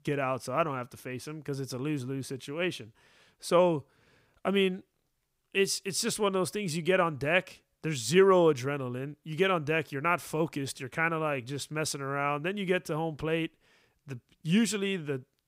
get out so I don't have to face them because it's a lose-lose situation. So I mean, it's it's just one of those things you get on deck, there's zero adrenaline. You get on deck, you're not focused, you're kind of like just messing around. Then you get to home plate. The usually the